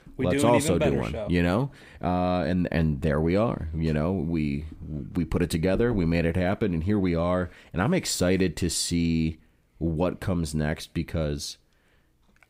we let's do also do one. Show. You know, uh, and and there we are. You know, we we put it together, we made it happen, and here we are. And I'm excited to see what comes next because